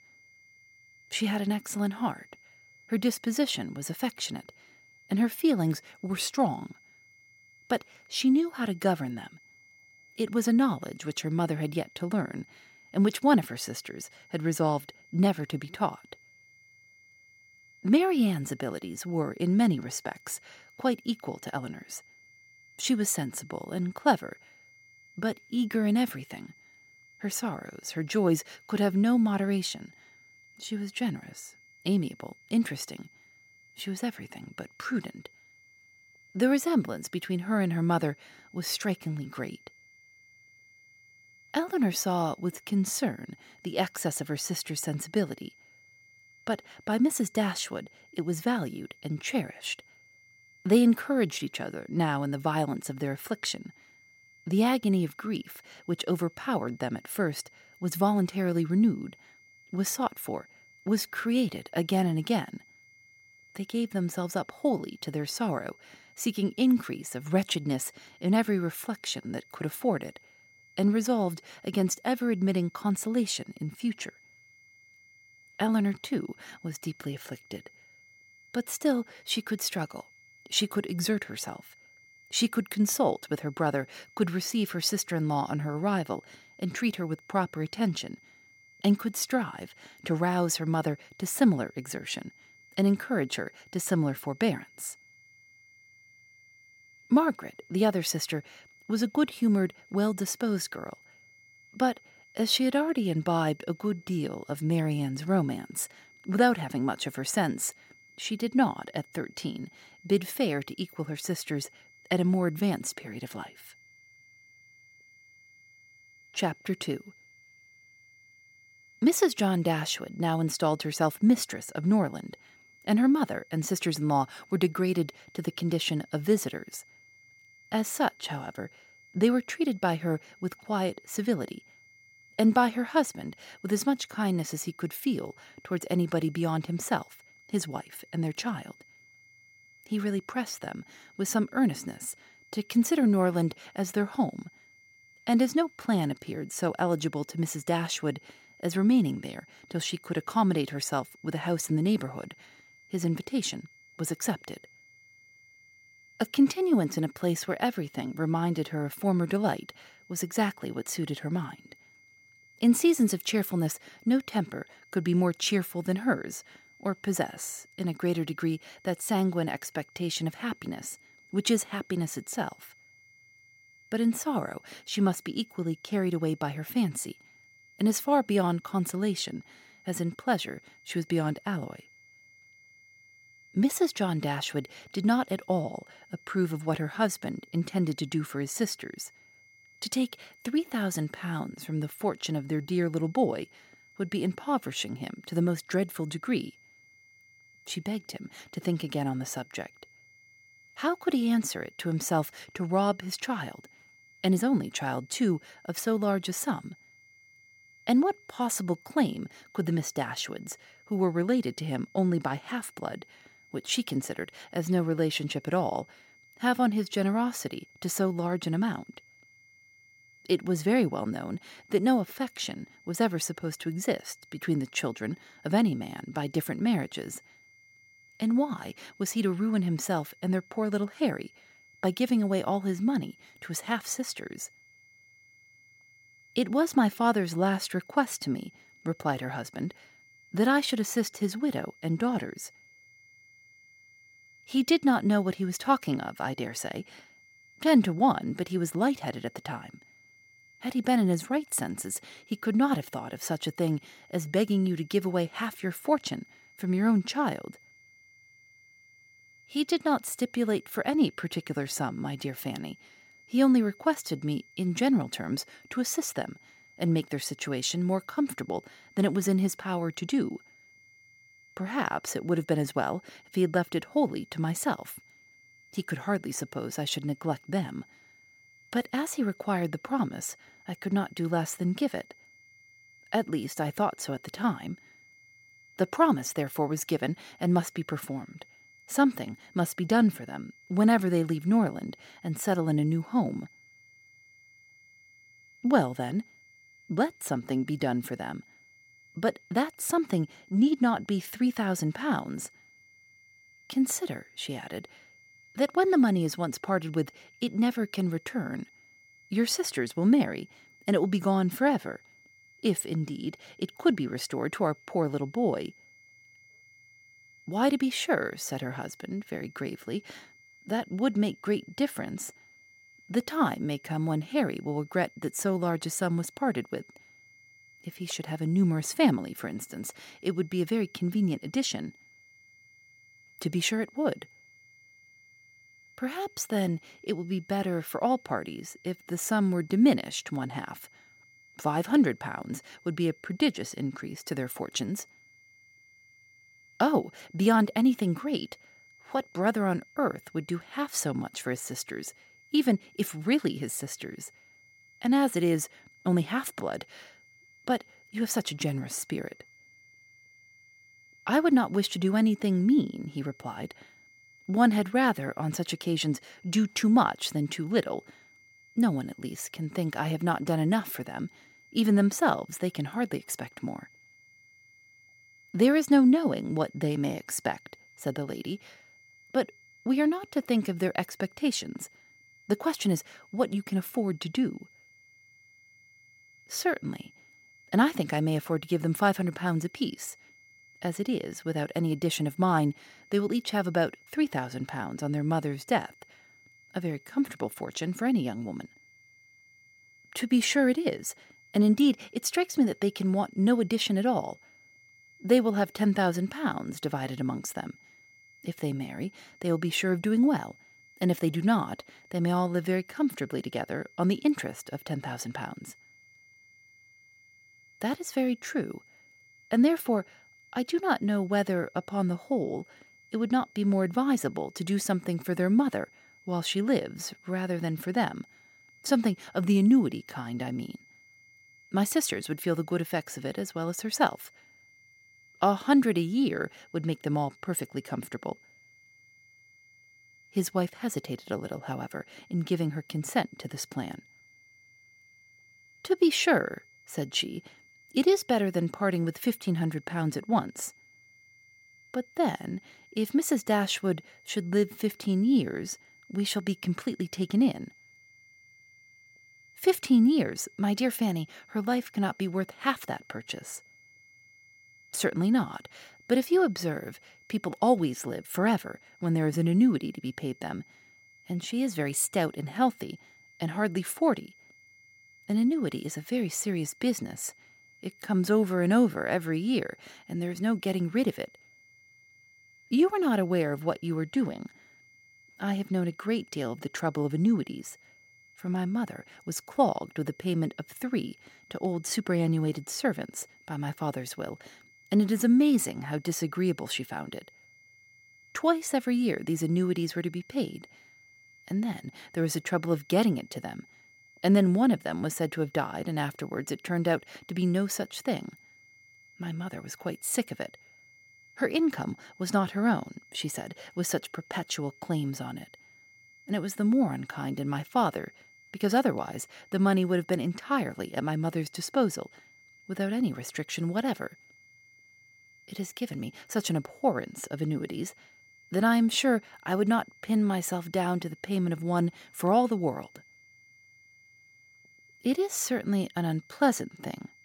she had an excellent heart her disposition was affectionate and her feelings were strong but she knew how to govern them. It was a knowledge which her mother had yet to learn, and which one of her sisters had resolved never to be taught. Marianne's abilities were, in many respects, quite equal to Eleanor's. She was sensible and clever, but eager in everything; her sorrows, her joys, could have no moderation; she was generous, amiable, interesting; she was everything but prudent. The resemblance between her and her mother was strikingly great. Eleanor saw with concern the excess of her sister's sensibility, but by Mrs Dashwood it was valued and cherished. They encouraged each other, now in the violence of their affliction, the agony of grief which overpowered them at first, was voluntarily renewed, was sought for, was created again and again. They gave themselves up wholly to their sorrow, seeking increase of wretchedness in every reflection that could afford it, and resolved against ever admitting consolation in future. Eleanor, too, was deeply afflicted. But still she could struggle. She could exert herself. She could consult with her brother, could receive her sister in law on her arrival, and treat her with proper attention, and could strive to rouse her mother to similar exertion. And encourage her to similar forbearance. Margaret, the other sister, was a good humored, well disposed girl, but as she had already imbibed a good deal of Marianne's romance, without having much of her sense, she did not, at thirteen, bid fair to equal her sisters at a more advanced period of life. Chapter two. Mrs. John Dashwood now installed herself mistress of Norland. And her mother and sisters in law were degraded to the condition of visitors. As such, however, they were treated by her with quiet civility, and by her husband with as much kindness as he could feel towards anybody beyond himself, his wife, and their child. He really pressed them, with some earnestness, to consider Norland as their home, and as no plan appeared so eligible to Mrs. Dashwood as remaining there till she could accommodate herself with a house in the neighborhood, his invitation was accepted. A continuance in a place where everything reminded her of former delight was exactly what suited her mind. In seasons of cheerfulness, no temper could be more cheerful than hers, or possess, in a greater degree, that sanguine expectation of happiness which is happiness itself. But in sorrow, she must be equally carried away by her fancy, and as far beyond consolation as in pleasure she was beyond alloy mrs john Dashwood did not at all approve of what her husband intended to do for his sisters. To take three thousand pounds from the fortune of their dear little boy would be impoverishing him to the most dreadful degree. She begged him to think again on the subject. How could he answer it to himself to rob his child, and his only child too, of so large a sum? And what possible claim could the Miss Dashwoods, who were related to him only by half blood, which she considered as no relationship at all, have on his generosity to so large an amount. It was very well known that no affection was ever supposed to exist between the children of any man by different marriages, and why was he to ruin himself and their poor little Harry by giving away all his money to his half sisters? It was my father's last request to me, replied her husband, that I should assist his widow and daughters. He did not know what he was talking of, I dare say-ten to one, but he was light headed at the time. Had he been in his right senses, he could not have thought of such a thing as begging you to give away half your fortune from your own child." "He did not stipulate for any particular sum, my dear Fanny; he only requested me, in general terms, to assist them, and make their situation more comfortable than it was in his power to do perhaps it would have been as well if he had left it wholly to myself he could hardly suppose i should neglect them but as he required the promise i could not do less than give it at least i thought so at the time the promise therefore was given and must be performed something must be done for them whenever they leave norland and settle in a new home well then let something be done for them. But that something need not be three thousand pounds. Consider," she added, "that when the money is once parted with it never can return. Your sisters will marry, and it will be gone forever-if, indeed, it could be restored to our poor little boy." "Why, to be sure," said her husband, very gravely, "that would make great difference. The time may come when Harry will regret that so large a sum was parted with. If he should have a numerous family, for instance, it would be a very convenient addition. To be sure it would. Perhaps, then, it would be better for all parties if the sum were diminished one half. Five hundred pounds would be a prodigious increase to their fortunes. Oh, beyond anything great, what brother on earth would do half so much for his sisters, even if really his sisters? And as it is only half blood, but you have such a generous spirit. I would not wish to do anything mean, he replied. One had rather, on such occasions, do too much than too little. No one, at least, can think I have not done enough for them. Even themselves, they can hardly expect more. There is no knowing what they may expect, said the lady. But we are not to think of their expectations. The question is what you can afford to do. Certainly and i think i may afford to give them 500 pounds apiece as it is without any addition of mine they will each have about 3000 pounds on their mother's death a very comfortable fortune for any young woman to be sure it is and indeed it strikes me that they can want no addition at all they will have 10000 pounds divided amongst them if they marry they will be sure of doing well and if they do not they may all live very comfortably together on the interest of 10000 pounds that is very true, and therefore I do not know whether, upon the whole, it would not be more advisable to do something for their mother while she lives rather than for them-something of the annuity kind, I mean. My sisters would feel the good effects of it as well as herself. A hundred a year would make them all perfectly comfortable. His wife hesitated a little, however, in giving her consent to this plan. To be sure, said she. It is better than parting with 1500 pounds at once. But then, if Mrs Dashwood should live 15 years, we shall be completely taken in. 15 years, my dear Fanny, her life cannot be worth half that purchase. Certainly not, but if you observe, people always live forever when there is an annuity to be paid them, and she is very stout and healthy and hardly 40. An annuity is a very serious business. It comes over and over every year, and there is no getting rid of it. You are not aware of what you are doing. I have known a great deal of the trouble of annuities, for my mother was clogged with a payment of three to old superannuated servants by my father's will, and it is amazing how disagreeable she found it. Twice every year these annuities were to be paid, and then there was the trouble of getting it to them. And then one of them was said to have died, and afterwards it turned out to be no such thing. My mother was quite sick of it. Her income was not her own, she said, with such perpetual claims on it. And it was the more unkind in my father, because otherwise the money would have been entirely at my mother's disposal, without any restriction whatever. It has given me such an abhorrence of annuities that I am sure I would not pin myself down to the payment of one for all the world. "It is certainly an unpleasant thing,"